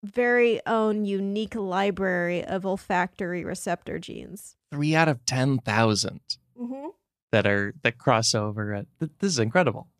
very own unique library of olfactory receptor genes. Three out of 10,000 mm-hmm. that cross over. At th- this is incredible